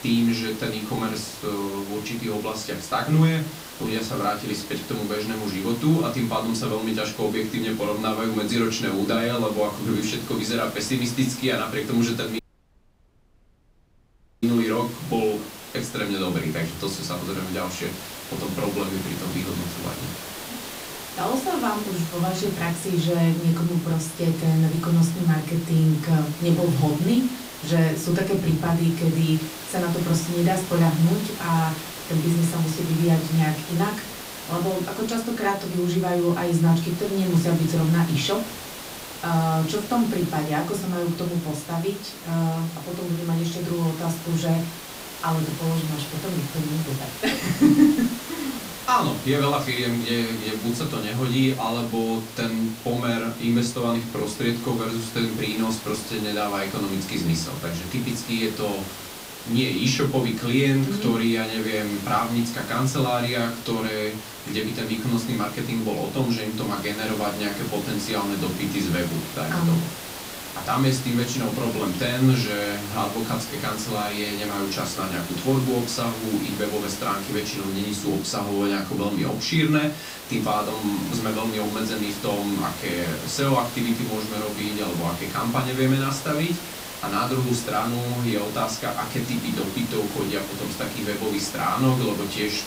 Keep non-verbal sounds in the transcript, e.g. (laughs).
tým, že ten e-commerce v určitých oblastiach stagnuje, ľudia sa vrátili späť k tomu bežnému životu a tým pádom sa veľmi ťažko objektívne porovnávajú medziročné údaje, lebo ako keby všetko vyzerá pesimisticky a napriek tomu, že ten minulý rok bol extrémne dobrý, takže to sú samozrejme ďalšie potom problémy pri tom vyhodnocovaní. Stalo sa vám už vo vašej praxi, že niekomu proste ten výkonnostný marketing nebol vhodný, že sú také prípady, kedy sa na to proste nedá spolahnuť a ten biznis sa musí vyvíjať nejak inak, lebo ako častokrát to využívajú aj značky, ktoré nemusia byť zrovna e-shop. Čo v tom prípade, ako sa majú k tomu postaviť? A potom budem mať ešte druhú otázku, že ale to položím až potom, nech to není dlhé. (laughs) Áno, je veľa firiem, kde, kde buď sa to nehodí, alebo ten pomer investovaných prostriedkov versus ten prínos proste nedáva ekonomický zmysel. Takže typicky je to nie e-shopový klient, mm-hmm. ktorý ja neviem, právnická kancelária, ktoré, kde by ten výkonnostný marketing bol o tom, že im to má generovať nejaké potenciálne dopity z webu, dajme ano. tomu. A tam je s tým väčšinou problém ten, že advokátske kancelárie nemajú čas na nejakú tvorbu obsahu, ich webové stránky väčšinou není sú obsahovo ako veľmi obšírne. Tým pádom sme veľmi obmedzení v tom, aké SEO aktivity môžeme robiť alebo aké kampane vieme nastaviť. A na druhú stranu je otázka, aké typy dopytov chodia potom z takých webových stránok, lebo tiež